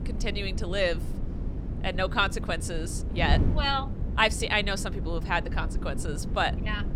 continuing to live, and no consequences yet. Well, I've seen. I know some people who've had the consequences, but yeah,